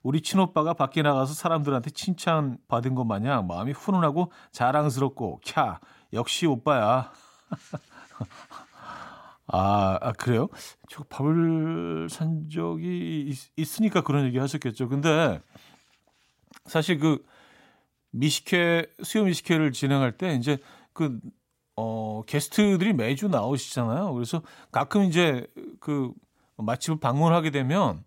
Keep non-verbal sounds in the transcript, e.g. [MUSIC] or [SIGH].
우리 친오빠가 밖에 나가서 사람들한테 칭찬 받은 것 마냥 마음이 훈훈하고 자랑스럽고, 캬, 역시 오빠야. [LAUGHS] 아, 아, 그래요? 저 밥을 산 적이 있, 있으니까 그런 얘기 하셨겠죠. 근데 사실 그 미식회, 수요미식회를 진행할 때 이제 그, 어, 게스트들이 매주 나오시잖아요. 그래서 가끔 이제 그 맛집을 방문하게 되면